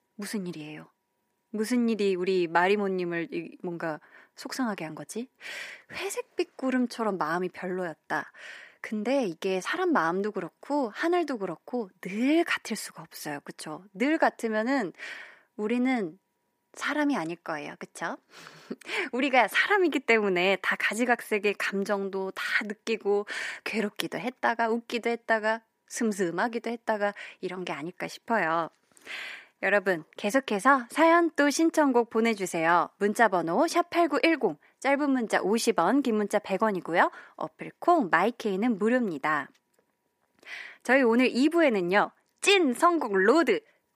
무슨 일이에요? 무슨 일이 우리 마리모 님을 뭔가 속상하게 한 거지? 회색빛 구름처럼 마음이 별로였다. 근데 이게 사람 마음도 그렇고 하늘도 그렇고 늘 같을 수가 없어요. 그렇늘 같으면은 우리는 사람이 아닐 거예요. 그렇죠? 우리가 사람이기 때문에 다 가지각색의 감정도 다 느끼고 괴롭기도 했다가 웃기도 했다가 슴슴하기도 했다가 이런 게 아닐까 싶어요. 여러분, 계속해서 사연 또 신청곡 보내 주세요. 문자 번호 08910. 짧은 문자 50원, 긴 문자 100원이고요. 어플콩마이케이는무료입니다 저희 오늘 2부에는요. 찐 성공 로드,